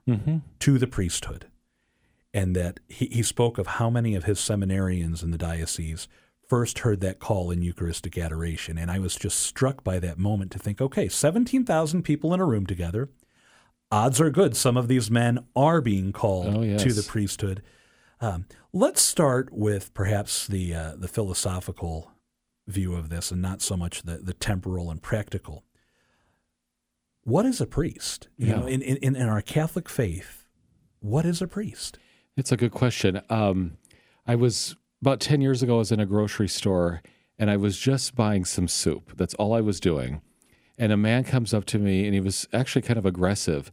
mm-hmm. to the priesthood. And that he spoke of how many of his seminarians in the diocese first heard that call in Eucharistic adoration. And I was just struck by that moment to think okay, 17,000 people in a room together. Odds are good some of these men are being called oh, yes. to the priesthood. Um, let's start with perhaps the, uh, the philosophical view of this and not so much the, the temporal and practical. What is a priest? You yeah. know, in, in, in our Catholic faith, what is a priest? It's a good question. Um, I was about 10 years ago, I was in a grocery store and I was just buying some soup. That's all I was doing. And a man comes up to me and he was actually kind of aggressive.